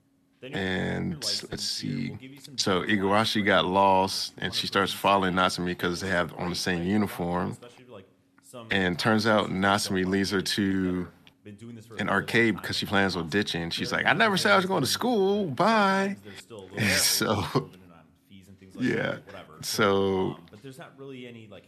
And let's see. So Igorashi got lost and she starts following Natsumi because they have on the same uniform. And turns out Natsumi leads her to an arcade because she plans on ditching. She's like, I never said I was going to school. Bye. Yeah. And so, yeah. So.